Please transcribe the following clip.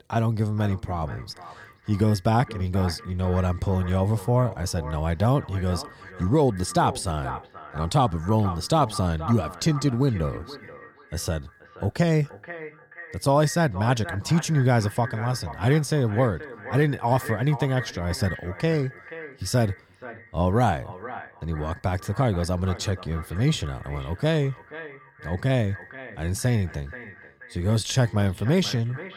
I don't give him any problems. He goes back and he goes, You know what I'm pulling you over for? I said, No, I don't. He goes, You rolled the stop sign. And on top of rolling the stop sign, you have tinted windows. I said, Okay. That's all I said. Magic. I'm teaching you guys a fucking lesson. I didn't say a word. I didn't offer anything extra. I said, okay. He said, All right. Then he walked back to the car. He goes, I'm gonna check your information out. I went, Okay. Okay. I didn't say anything. So he goes to check my information,